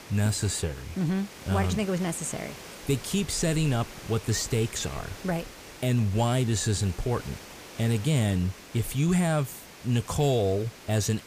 necessary. Mm-hmm. Why um, did you think it was necessary? They keep setting up what the stakes are, right, and why this is important. And again, if you have Nicole as an